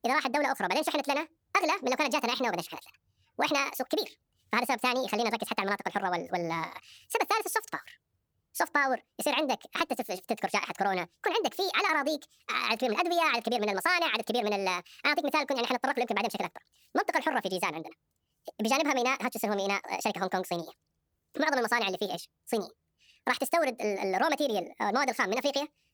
إذا راحت دولة أخرى وبعدين شحنت لنا أغلى من لو كانت جاتنا إحنا وبعدين شحنت لنا وإحنا سوق كبير فهذا سبب ثاني يخلينا نركز حتى على المناطق الحرة السبب وال... الثالث السوفت باور سوفت باور يصير عندك حتى تذكر جائحة كورونا يكون عندك في على أراضيك عدد كبير من الأدوية عدد كبير من المصانع عدد كبير من ال أنا أعطيك مثال يعني حنتطرق له يمكن بعدين بشكل أكبر منطقة الحرة في جيزان عندنا بجانبها ميناء هاتشسون هو ميناء شركه هونغ كونغ صينيه. معظم المصانع اللي فيه ايش؟ صينيه. راح تستورد الرو ماتيريال المواد الخام من افريقيا